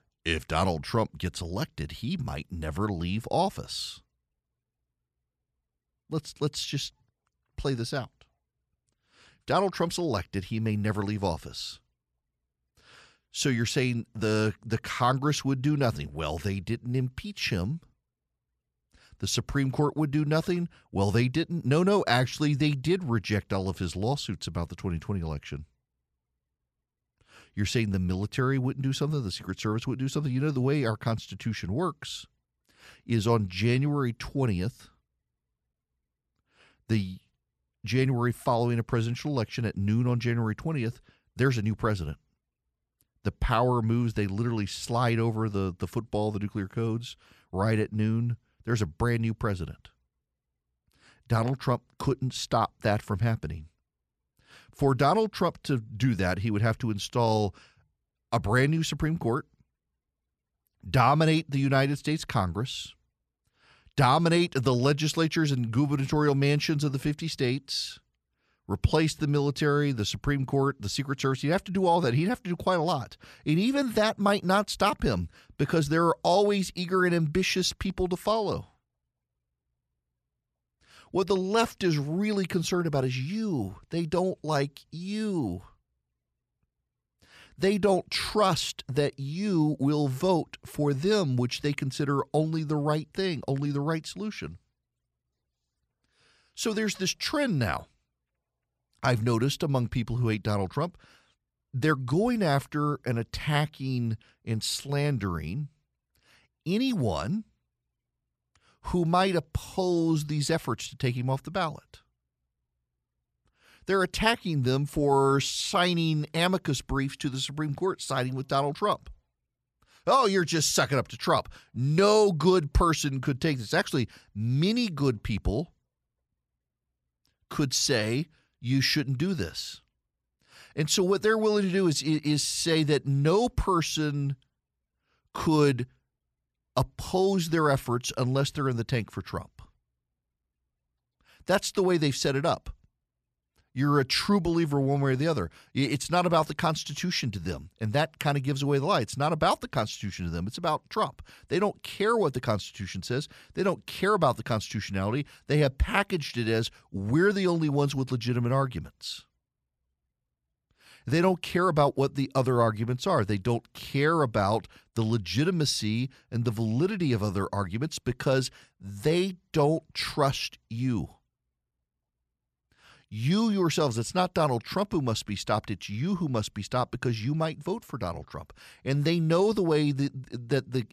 if Donald Trump gets elected, he might never leave office. Let's, let's just play this out. Donald Trump's elected, he may never leave office so you're saying the, the congress would do nothing. well, they didn't impeach him. the supreme court would do nothing. well, they didn't. no, no, actually, they did reject all of his lawsuits about the 2020 election. you're saying the military wouldn't do something, the secret service would do something. you know, the way our constitution works is on january 20th, the january following a presidential election, at noon on january 20th, there's a new president. The power moves, they literally slide over the, the football, the nuclear codes, right at noon. There's a brand new president. Donald Trump couldn't stop that from happening. For Donald Trump to do that, he would have to install a brand new Supreme Court, dominate the United States Congress, dominate the legislatures and gubernatorial mansions of the 50 states. Replace the military, the Supreme Court, the Secret Service. He'd have to do all that. He'd have to do quite a lot. And even that might not stop him because there are always eager and ambitious people to follow. What the left is really concerned about is you. They don't like you. They don't trust that you will vote for them, which they consider only the right thing, only the right solution. So there's this trend now. I've noticed among people who hate Donald Trump, they're going after and attacking and slandering anyone who might oppose these efforts to take him off the ballot. They're attacking them for signing amicus briefs to the Supreme Court, siding with Donald Trump. Oh, you're just sucking up to Trump. No good person could take this. Actually, many good people could say, you shouldn't do this. And so, what they're willing to do is, is say that no person could oppose their efforts unless they're in the tank for Trump. That's the way they've set it up. You're a true believer, one way or the other. It's not about the Constitution to them. And that kind of gives away the lie. It's not about the Constitution to them. It's about Trump. They don't care what the Constitution says, they don't care about the constitutionality. They have packaged it as we're the only ones with legitimate arguments. They don't care about what the other arguments are, they don't care about the legitimacy and the validity of other arguments because they don't trust you. You yourselves, it's not Donald Trump who must be stopped. It's you who must be stopped because you might vote for Donald Trump. And they know the way that the